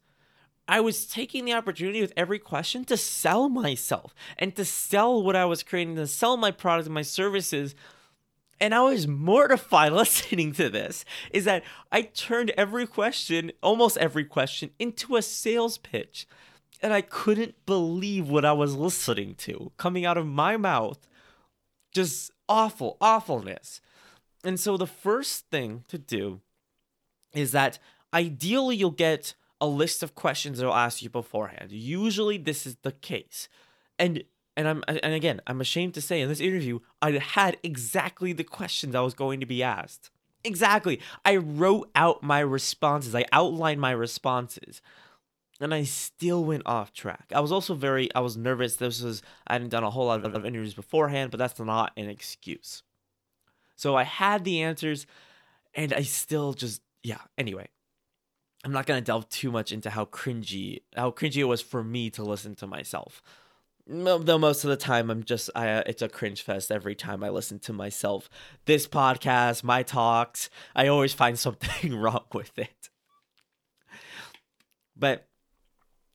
I was taking the opportunity with every question to sell myself and to sell what I was creating, to sell my product and my services. And I was mortified listening to this is that I turned every question almost every question into a sales pitch and I couldn't believe what I was listening to coming out of my mouth just awful awfulness. And so the first thing to do is that ideally you'll get a list of questions that'll ask you beforehand. Usually this is the case. And and I'm and again, I'm ashamed to say in this interview, I had exactly the questions I was going to be asked. Exactly. I wrote out my responses, I outlined my responses, and I still went off track. I was also very I was nervous. This was I hadn't done a whole lot of interviews beforehand, but that's not an excuse. So I had the answers and I still just yeah. Anyway, I'm not gonna delve too much into how cringy, how cringy it was for me to listen to myself. No, though most of the time, I'm just, I, it's a cringe fest every time I listen to myself, this podcast, my talks. I always find something wrong with it. But